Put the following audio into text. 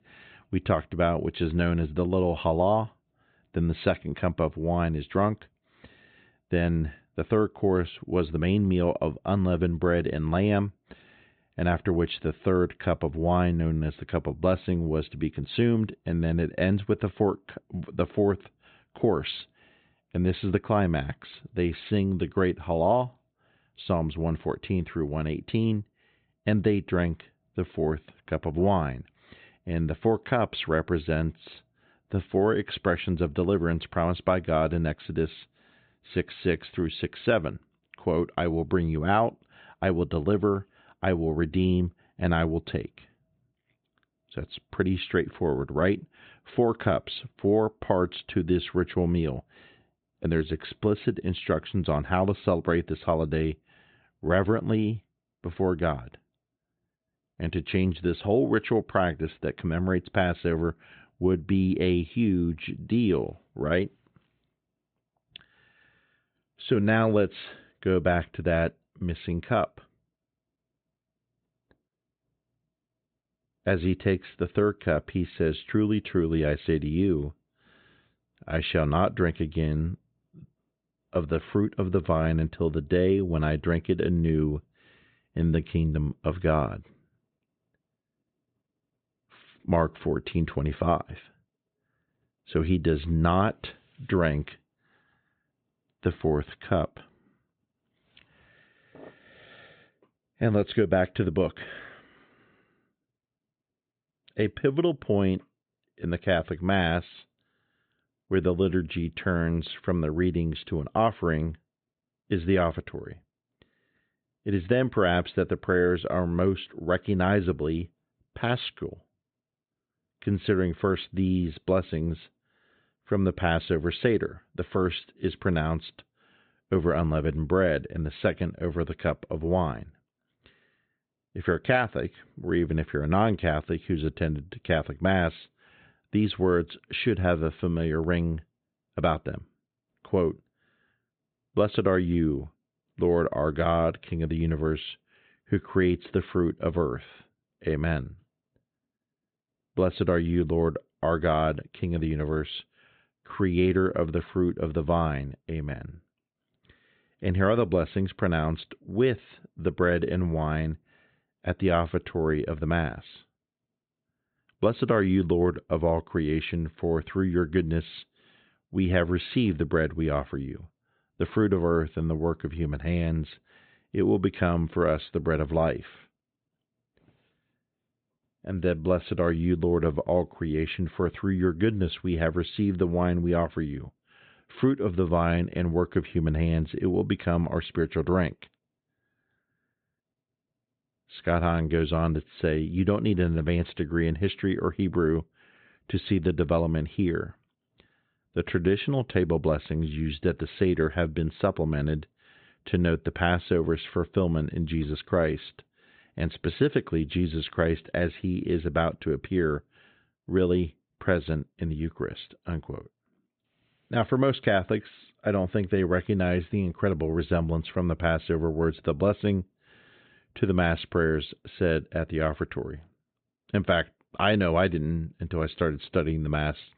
we talked about which is known as the little halal. Then the second cup of wine is drunk. Then the third course was the main meal of unleavened bread and lamb. And after which the third cup of wine, known as the cup of blessing, was to be consumed. And then it ends with the fourth, the fourth course. And this is the climax. They sing the great halal, Psalms 114 through 118. And they drank the fourth cup of wine. And the four cups represents... The four expressions of deliverance promised by God in Exodus 66 6 through 67. Quote, I will bring you out, I will deliver, I will redeem, and I will take. So that's pretty straightforward, right? Four cups, four parts to this ritual meal. And there's explicit instructions on how to celebrate this holiday reverently before God. And to change this whole ritual practice that commemorates Passover. Would be a huge deal, right? So now let's go back to that missing cup. As he takes the third cup, he says, Truly, truly, I say to you, I shall not drink again of the fruit of the vine until the day when I drink it anew in the kingdom of God. Mark fourteen twenty five. So he does not drink the fourth cup, and let's go back to the book. A pivotal point in the Catholic Mass, where the liturgy turns from the readings to an offering, is the Offertory. It is then perhaps that the prayers are most recognizably Paschal. Considering first these blessings from the Passover Seder, the first is pronounced over unleavened bread, and the second over the cup of wine. If you're a Catholic, or even if you're a non Catholic who's attended to Catholic Mass, these words should have a familiar ring about them. Quote, Blessed are you, Lord our God, King of the Universe, who creates the fruit of earth, amen. Blessed are you, Lord, our God, King of the universe, creator of the fruit of the vine. Amen. And here are the blessings pronounced with the bread and wine at the offertory of the Mass. Blessed are you, Lord of all creation, for through your goodness we have received the bread we offer you, the fruit of earth and the work of human hands. It will become for us the bread of life. And that blessed are you, Lord of all creation, for through your goodness we have received the wine we offer you. Fruit of the vine and work of human hands, it will become our spiritual drink. Scott Hahn goes on to say You don't need an advanced degree in history or Hebrew to see the development here. The traditional table blessings used at the Seder have been supplemented to note the Passover's fulfillment in Jesus Christ. And specifically, Jesus Christ as he is about to appear, really present in the Eucharist. Unquote. Now, for most Catholics, I don't think they recognize the incredible resemblance from the Passover words, the blessing, to the Mass prayers said at the offertory. In fact, I know I didn't until I started studying the Mass